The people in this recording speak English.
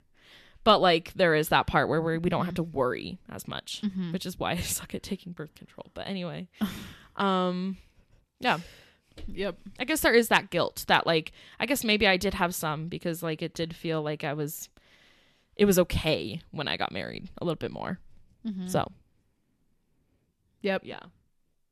but like there is that part where we we don't yeah. have to worry as much, mm-hmm. which is why I suck at taking birth control. But anyway, um, yeah, yep. I guess there is that guilt that like I guess maybe I did have some because like it did feel like I was it was okay when I got married a little bit more. Mm-hmm. So, yep, yeah,